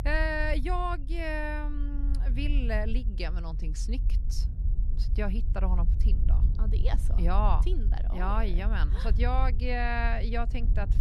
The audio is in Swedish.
jag eh, ville ligga med någonting snyggt så att jag hittade honom på Tinder. Ja det är så. Ja. Tinder? Oh. Ja, men Så att jag, jag tänkte att